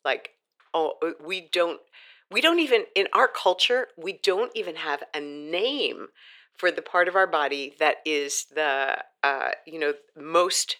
like oh we don't we don't even in our culture we don't even have a name for the part of our body that is the uh, you know most